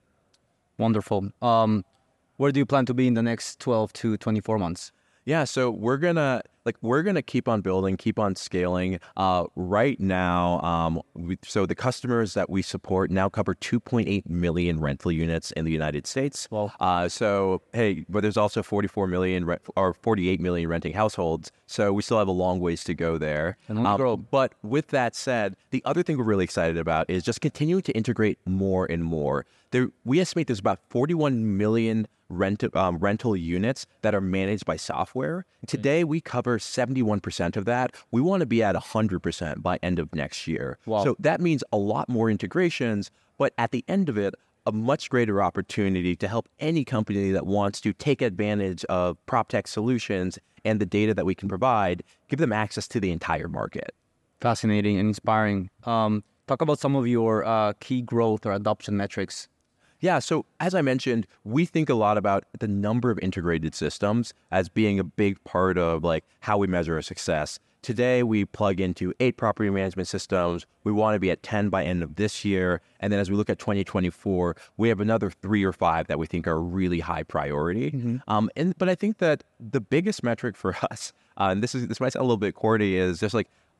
Wonderful. Um, where do you plan to be in the next 12 to 24 months? Yeah, so we're gonna like we're gonna keep on building, keep on scaling. Uh, right now, um, we, so the customers that we support now cover two point eight million rental units in the United States. Well, uh, so hey, but there's also forty four million re- or forty eight million renting households. So we still have a long ways to go there. And um, but with that said, the other thing we're really excited about is just continuing to integrate more and more. There, we estimate there's about forty one million. Rent, um, rental units that are managed by software. Okay. Today, we cover 71% of that. We wanna be at 100% by end of next year. Wow. So that means a lot more integrations, but at the end of it, a much greater opportunity to help any company that wants to take advantage of PropTech solutions and the data that we can provide, give them access to the entire market. Fascinating and inspiring. Um, talk about some of your uh, key growth or adoption metrics. Yeah, so as I mentioned, we think a lot about the number of integrated systems as being a big part of like how we measure our success. Today, we plug into eight property management systems. We want to be at ten by end of this year, and then as we look at twenty twenty four, we have another three or five that we think are really high priority. Mm-hmm. Um, and but I think that the biggest metric for us, uh, and this is this might sound a little bit corny is just like.